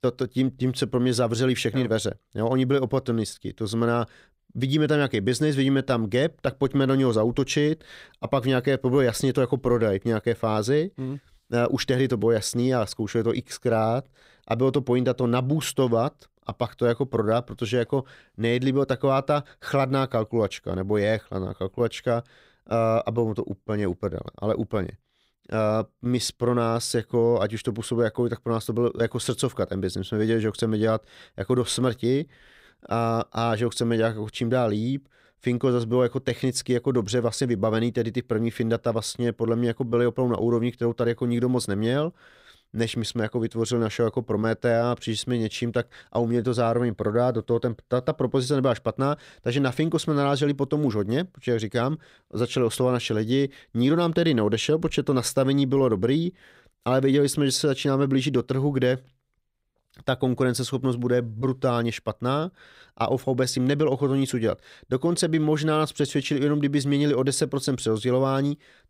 to, to tím, tím se pro mě zavřeli všechny no. dveře. Jo, oni byli oportunistky, to znamená, vidíme tam nějaký biznis, vidíme tam gap, tak pojďme do něho zautočit a pak v nějaké, bylo jasně to jako prodaj v nějaké fázi, mm. už tehdy to bylo jasný a zkoušeli to xkrát a bylo to pointa to nabustovat a pak to jako prodat, protože jako nejedlí byla taková ta chladná kalkulačka, nebo je chladná kalkulačka a bylo mu to úplně úplně, ale úplně. Mys pro nás, jako, ať už to působilo jako, tak pro nás to bylo jako srdcovka ten business. My jsme věděli, že ho chceme dělat jako do smrti a, a že ho chceme dělat jako čím dál líp. Finko zase bylo jako technicky jako dobře vlastně vybavený, tedy ty první Findata vlastně podle mě jako byly opravdu na úrovni, kterou tady jako nikdo moc neměl než my jsme jako vytvořili našeho jako Prometea, přišli jsme něčím tak a uměli to zároveň prodat. Do toho ten, ta, ta, propozice nebyla špatná, takže na Finku jsme naráželi potom už hodně, protože jak říkám, začali oslovat naše lidi. Nikdo nám tedy neodešel, protože to nastavení bylo dobrý, ale věděli jsme, že se začínáme blížit do trhu, kde ta konkurenceschopnost bude brutálně špatná a OFB s tím nebyl ochotný nic udělat. Dokonce by možná nás přesvědčili jenom, kdyby změnili o 10% přerozdělování,